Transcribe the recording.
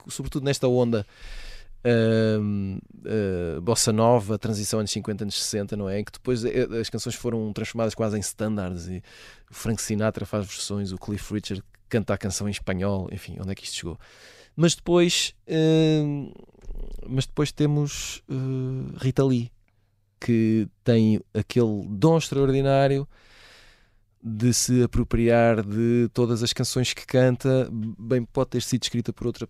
sobretudo nesta onda uh, uh, Bossa Nova, transição anos 50, anos 60, não é? Em que depois as canções foram transformadas quase em standards O Frank Sinatra faz versões, o Cliff Richard canta a canção em espanhol. Enfim, onde é que isto chegou? Mas depois, uh, mas depois temos uh, Rita Lee. Que tem aquele dom extraordinário de se apropriar de todas as canções que canta, bem, pode ter sido escrita por outra